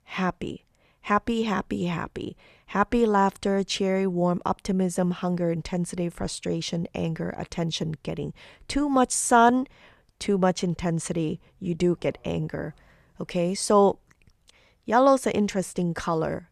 happy. Happy, happy, happy. Happy laughter, cherry, warm optimism, hunger, intensity, frustration, anger, attention. Getting too much sun, too much intensity, you do get anger. Okay, so yellow's is an interesting color,